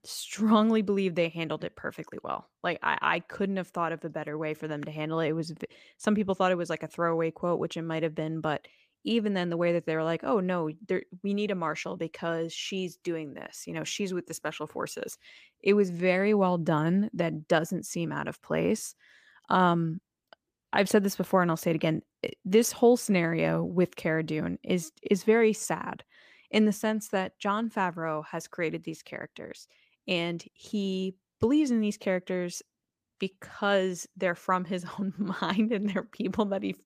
strongly believe they handled it perfectly well. Like I I couldn't have thought of a better way for them to handle it. It was some people thought it was like a throwaway quote, which it might have been, but even then, the way that they were like, "Oh no, there, we need a marshal because she's doing this." You know, she's with the special forces. It was very well done. That doesn't seem out of place. Um, I've said this before, and I'll say it again. This whole scenario with Cara Dune is is very sad, in the sense that John Favreau has created these characters, and he believes in these characters. Because they're from his own mind and they're people that